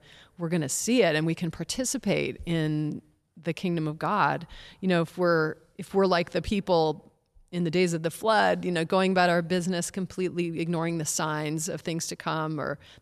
we're going to see it, and we can participate in the kingdom of God you know if're we're, if we're like the people. In the days of the flood, you know, going about our business completely ignoring the signs of things to come or